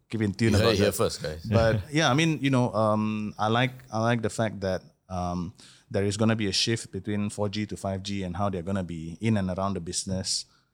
keep in tune you about here that. first, guys. but yeah. yeah, i mean, you know, um, I, like, I like the fact that um, there is going to be a shift between 4g to 5g and how they're going to be in and around the business.